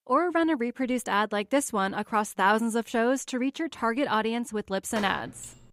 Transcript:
or run a reproduced ad like this one across thousands of shows to reach your target audience with Lips and Ads.